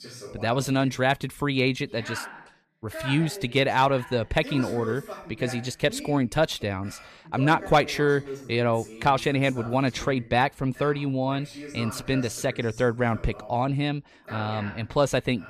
but that was an undrafted free agent that just— Refused to get out of the pecking order because he just kept scoring touchdowns. I'm not quite sure, you know, Kyle Shanahan would want to trade back from 31 and spend a second or third round pick on him. Um, And plus, I think